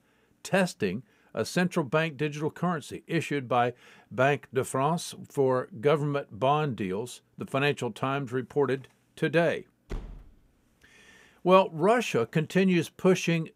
testing a central bank digital currency issued by Banque de France for government bond deals, the Financial Times reported today. Well, Russia continues pushing